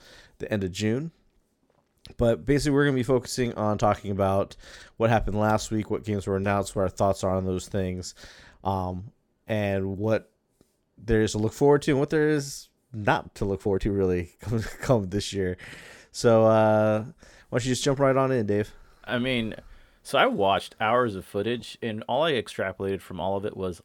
the end of June. But basically, we're going to be focusing on talking about what happened last week, what games were announced, what our thoughts are on those things, um, and what there is to look forward to and what there is. Not to look forward to really come this year, so uh, why don't you just jump right on in, Dave? I mean, so I watched hours of footage, and all I extrapolated from all of it was